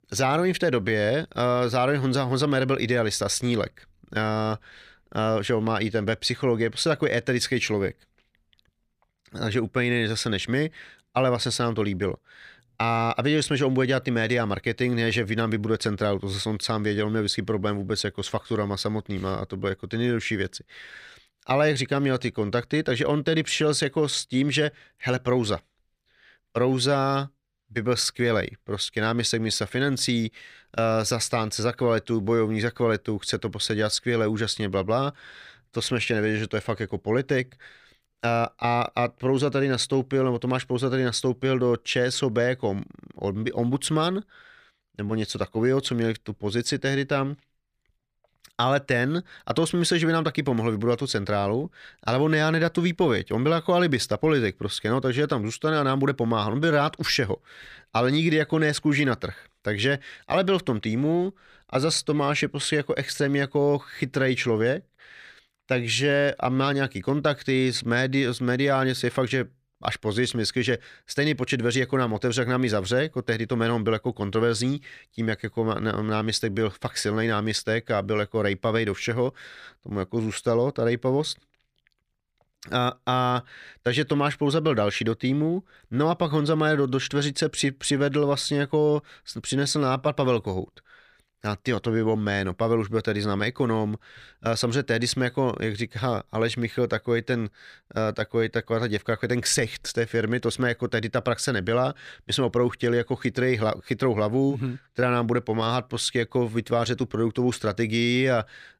Zároveň v té době, zároveň Honza, Honza Mer byl idealista, snílek. A, a, že on má i ten web psychologie, prostě takový eterický člověk. Takže úplně jiný zase než my, ale vlastně se nám to líbilo. A, a, věděli jsme, že on bude dělat ty média a marketing, ne, že v nám vybude centrál. To zase on sám věděl, on měl vždycky problém vůbec jako s fakturama samotnýma a to byly jako ty nejdůležitější věci. Ale jak říkám, měl ty kontakty, takže on tedy přišel s, jako s tím, že hele, Prouza. Prouza by byl skvělej. Prostě náměstek města financí, zastánce uh, za stánce za kvalitu, bojovní za kvalitu, chce to posedět skvěle, úžasně, bla, To jsme ještě nevěděli, že to je fakt jako politik a, a, a Prouza tady nastoupil, nebo Tomáš Prouza tady nastoupil do ČSOB jako ombudsman, nebo něco takového, co měli tu pozici tehdy tam. Ale ten, a to jsme mysleli, že by nám taky pomohl vybudovat tu centrálu, ale on já ne, nedá tu výpověď. On byl jako alibista, politik prostě, no, takže tam zůstane a nám bude pomáhat. On byl rád u všeho, ale nikdy jako neskůží na trh. Takže, ale byl v tom týmu a zase Tomáš je prostě jako extrémně jako chytrý člověk takže a má nějaký kontakty s, médi, s mediálně, se je fakt, že až později jsme že stejný počet dveří jako nám otevře, tak nám i zavře, jako tehdy to jméno bylo jako kontroverzní, tím, jak jako náměstek byl fakt silný náměstek a byl jako rejpavej do všeho, tomu jako zůstalo ta rejpavost. A, a, takže Tomáš Pouze byl další do týmu, no a pak Honza Majer do, do čtveřice při, přivedl vlastně jako, přinesl nápad Pavel Kohout ty to by bylo jméno. Pavel už byl tedy známý ekonom. samozřejmě tehdy jsme, jako, jak říká Aleš Michal, takový, takový taková ta děvka, jako ten ksecht z té firmy, to jsme jako tehdy ta praxe nebyla. My jsme opravdu chtěli jako chytrý, chytrou hlavu, mm-hmm. která nám bude pomáhat prostě jako vytvářet tu produktovou strategii. A,